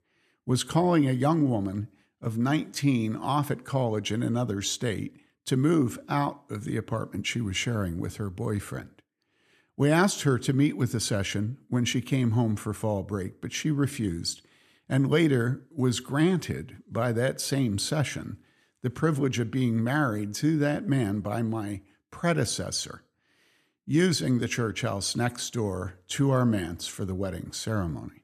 was calling a young woman of 19 off at college in another state to move out of the apartment she was sharing with her boyfriend. We asked her to meet with the session when she came home for fall break, but she refused and later was granted by that same session the privilege of being married to that man by my predecessor using the church house next door to our manse for the wedding ceremony